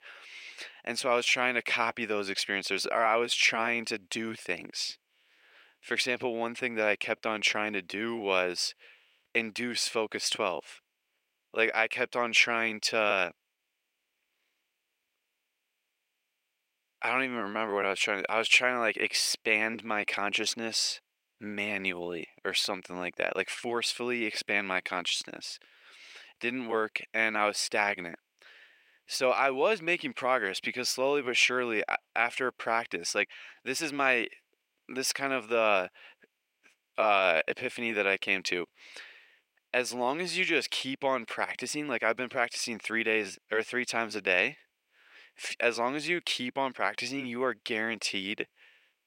And so I was trying to copy those experiences or I was trying to do things. For example, one thing that I kept on trying to do was induce focus 12. Like, I kept on trying to. I don't even remember what I was trying to. I was trying to, like, expand my consciousness manually or something like that. Like, forcefully expand my consciousness. Didn't work and I was stagnant. So, I was making progress because slowly but surely after practice, like, this is my. This kind of the uh, epiphany that I came to. As long as you just keep on practicing, like I've been practicing three days or three times a day, as long as you keep on practicing, you are guaranteed